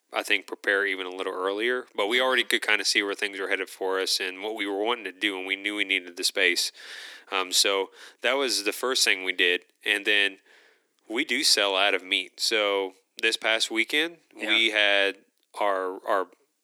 I think prepare even a little earlier. But we mm-hmm. already could kind of see where things were headed for us and what we were wanting to do, and we knew we needed the space. Um, so that was the first thing we did, and then we do sell out of meat. So. This past weekend, yeah. we had our our